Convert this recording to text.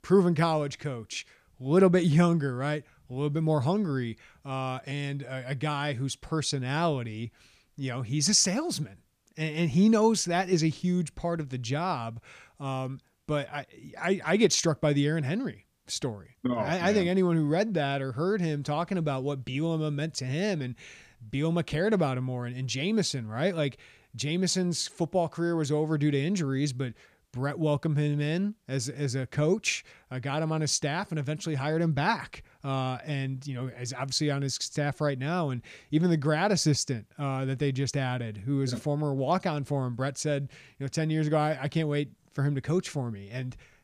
Proven college coach, a little bit younger, right? A little bit more hungry, uh, and a, a guy whose personality, you know, he's a salesman, and, and he knows that is a huge part of the job. Um, but I, I, I, get struck by the Aaron Henry story. Oh, I, I think anyone who read that or heard him talking about what Buma meant to him and Bioma cared about him more and, and Jameson, right? Like Jameson's football career was over due to injuries, but Brett welcomed him in as, as a coach. I uh, got him on his staff and eventually hired him back. Uh, and you know, as obviously on his staff right now, and even the grad assistant, uh, that they just added, who is yeah. a former walk-on for him. Brett said, you know, 10 years ago, I, I can't wait. For him to coach for me, and